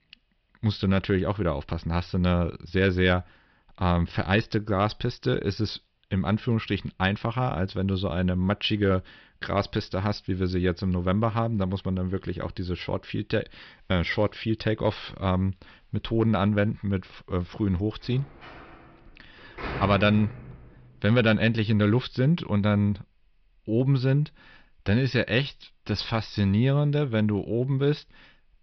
musst du natürlich auch wieder aufpassen. Hast du eine sehr, sehr ähm, vereiste Graspiste? Ist es im Anführungsstrichen einfacher, als wenn du so eine matschige Graspiste hast, wie wir sie jetzt im November haben? Da muss man dann wirklich auch diese Short-Field-Take-off-Methoden anwenden, mit äh, frühen Hochziehen. Aber dann, wenn wir dann endlich in der Luft sind und dann oben sind. Dann ist ja echt das Faszinierende, wenn du oben bist,